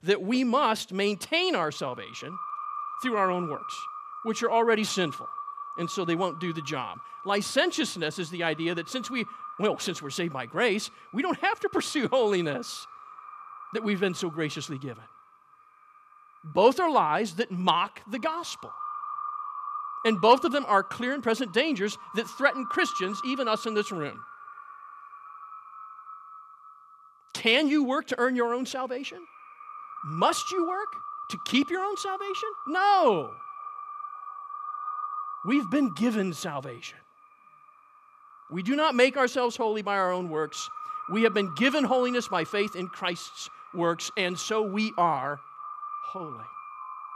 that we must maintain our salvation through our own works, which are already sinful, and so they won't do the job. Licentiousness is the idea that since we well, since we're saved by grace, we don't have to pursue holiness that we've been so graciously given. Both are lies that mock the gospel. And both of them are clear and present dangers that threaten Christians, even us in this room. Can you work to earn your own salvation? Must you work to keep your own salvation? No! We've been given salvation. We do not make ourselves holy by our own works. We have been given holiness by faith in Christ's works, and so we are holy.